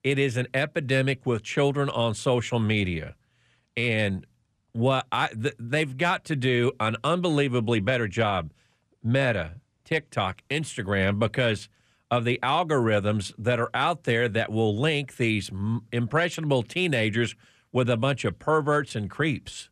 it is an epidemic with children on social media, and what I, th- they've got to do an unbelievably better job meta tiktok instagram because of the algorithms that are out there that will link these impressionable teenagers with a bunch of perverts and creeps